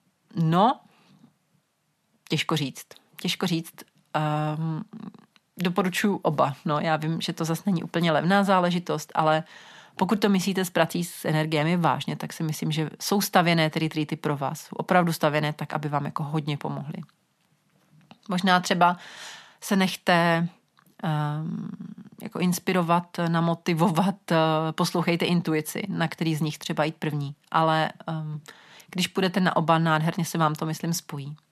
no, těžko říct. Těžko říct. Um, Doporučuju oba. No, Já vím, že to zase není úplně levná záležitost, ale pokud to myslíte s prací s energiemi vážně, tak si myslím, že jsou stavěné ty trýty pro vás. Opravdu stavěné tak, aby vám jako hodně pomohly. Možná třeba se nechte um, jako inspirovat, namotivovat, uh, poslouchejte intuici, na který z nich třeba jít první. Ale um, když půjdete na oba, nádherně se vám to, myslím, spojí.